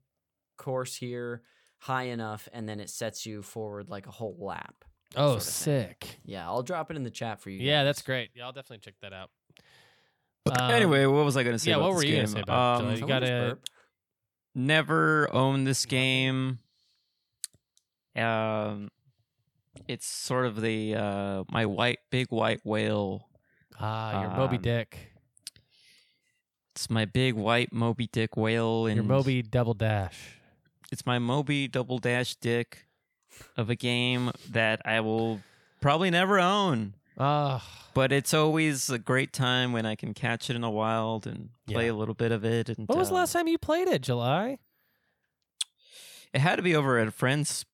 course here high enough, and then it sets you forward like a whole lap. Oh, sort of sick. Thing. Yeah, I'll drop it in the chat for you. Yeah, guys. that's great. Yeah, I'll definitely check that out. Okay, um, anyway, what was I going to say? Yeah, about what this were you going to say, about um, You gotta just never own this game. Um it's sort of the uh, my white big white whale. Ah, your Moby um, Dick. It's my big white Moby Dick whale your Moby double dash. It's my Moby double dash dick of a game that I will probably never own. Oh. But it's always a great time when I can catch it in the wild and yeah. play a little bit of it. And, what uh, was the last time you played it, July? It had to be over at a friend's